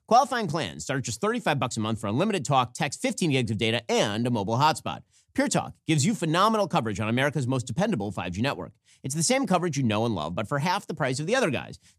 Qualifying plans start at just $35 a month for unlimited talk, text, 15 gigs of data, and a mobile hotspot. Pure Talk gives you phenomenal coverage on America's most dependable 5G network. It's the same coverage you know and love, but for half the price of the other guys.